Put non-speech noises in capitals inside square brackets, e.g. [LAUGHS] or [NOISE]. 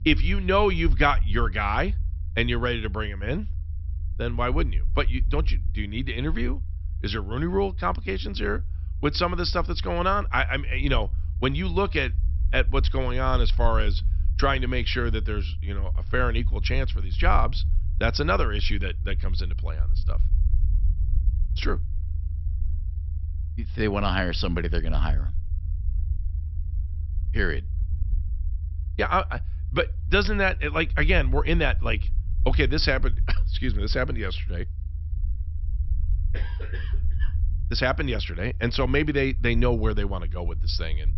if you know you've got your guy and you're ready to bring him in, then why wouldn't you? But you don't you do you need to interview? Is there Rooney Rule complications here with some of the stuff that's going on? I'm, I, you know, when you look at at what's going on as far as trying to make sure that there's you know a fair and equal chance for these jobs, that's another issue that that comes into play on this stuff. It's true. If they want to hire somebody, they're going to hire them. Period. Yeah, I, I, but doesn't that like again? We're in that like okay, this happened. [LAUGHS] excuse me, this happened yesterday. This happened yesterday, and so maybe they they know where they want to go with this thing and